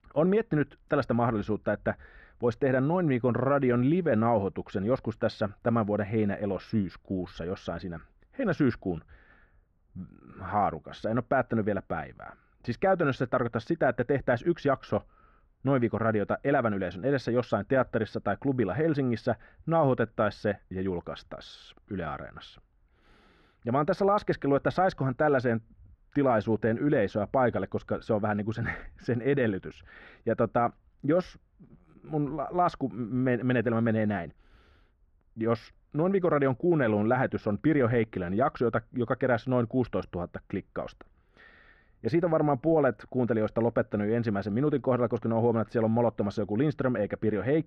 on miettinyt tällaista mahdollisuutta, että voisi tehdä noin viikon radion live-nauhoituksen joskus tässä tämän vuoden heinä syyskuussa jossain siinä heinä-syyskuun haarukassa. En ole päättänyt vielä päivää. Siis käytännössä se tarkoittaa sitä, että tehtäisiin yksi jakso noin viikon radiota elävän yleisön edessä jossain teatterissa tai klubilla Helsingissä, nauhoitettaisiin se ja julkaistaisiin Yle Areenassa. Ja mä tässä laskeskelu että saiskohan tällaiseen tilaisuuteen yleisöä paikalle, koska se on vähän niin kuin sen, sen, edellytys. Ja tota, jos mun laskumenetelmä menee näin. Jos noin viikonradion kuunnelun lähetys on Pirjo Heikkilän jakso, joka keräsi noin 16 000 klikkausta. Ja siitä on varmaan puolet kuuntelijoista lopettanut jo ensimmäisen minuutin kohdalla, koska ne on huomannut, että siellä on molottomassa joku Lindström eikä Pirjo